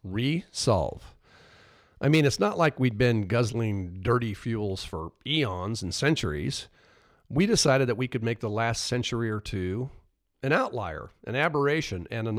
Resolve. I mean, it's not like we'd been guzzling dirty fuels for eons and centuries. We decided that we could make the last century or two an outlier, an aberration, an